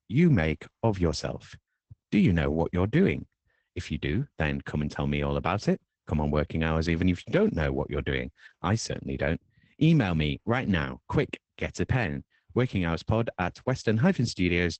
you make of yourself. Do you know what you're doing? If you do, then come and tell me all about it. Come on working hours, even if you don't know what you're doing. I certainly don't. Email me right now, quick get a pen. Working hours pod at